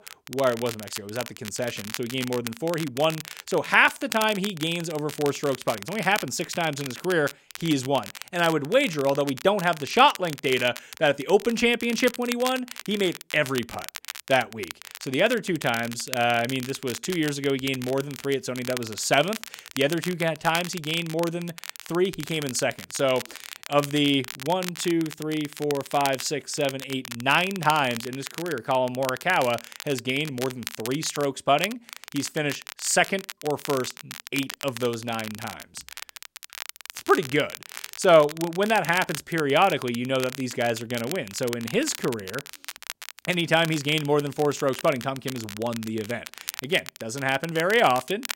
Where well, it wasn't Mexico, it was at the concession. So he gained more than four. He won. So half the time he gains over four strokes putting. It's only happened six times in his career. He's won. And I would wager, although we don't have the shot length data, that at the open championship when he won, he made every putt that week. So the other two times, uh, I mean, this was two years ago, he gained more than three. It's only that was a seventh. The other two times he gained more than three, he came in second. So of the one, two, three, four, five, six, seven, eight, nine times in his career, Colin Morikawa has gained more than three strokes putting. He's finished second or first eight of those nine times. It's pretty good. So w- when that happens periodically, you know that these guys are going to win. So in his career... Anytime he's gained more than four strokes putting, Tom Kim has won the event. Again, doesn't happen very often,